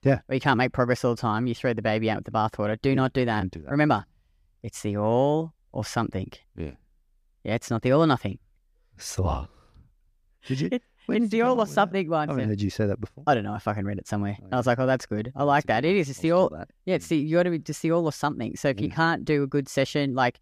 yeah, or you can't make progress all the time, you throw the baby out with the bathwater. Do yeah. not do that. do that. Remember, it's the all or something. Yeah, yeah, it's not the all or nothing. So. Did you? when the all or something, once i mean, did you say that before. I don't know. I fucking read it somewhere. Oh, yeah. and I was like, oh, that's good. I like it's that. Good. It is. It's I'll the all. That. Yeah. It's mm. the you got to be just the all or something. So if mm. you can't do a good session, like